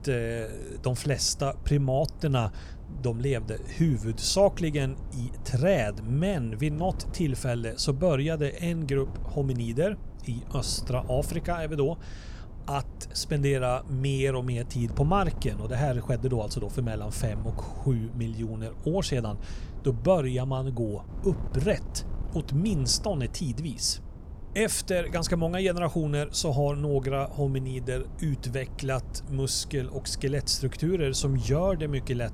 eh, de flesta primaterna de levde huvudsakligen i träd. Men vid något tillfälle så började en grupp hominider i östra Afrika. Är vi då att spendera mer och mer tid på marken och det här skedde då alltså då för mellan 5 och 7 miljoner år sedan. Då börjar man gå upprätt, åtminstone tidvis. Efter ganska många generationer så har några hominider utvecklat muskel och skelettstrukturer som gör det mycket